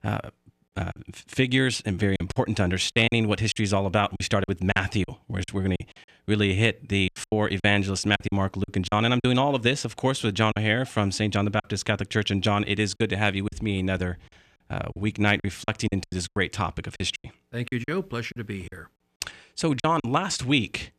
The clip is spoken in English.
uh, figures and very important to understanding what history is all about. And we started with Matthew, where we're going to really hit the four evangelists: Matthew, Mark, Luke, and John. And I'm doing all of this, of course, with John O'Hare from St. John the Baptist Catholic Church. And John, it is good to have you with me another. Uh, weeknight reflecting into this great topic of history. Thank you, Joe. Pleasure to be here. So, John, last week